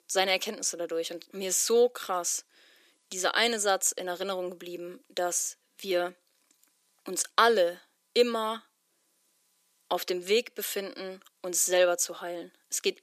seine Erkenntnisse dadurch. Und mir ist so krass dieser eine Satz in Erinnerung geblieben, dass wir uns alle immer. Auf dem Weg befinden, uns selber zu heilen. Es geht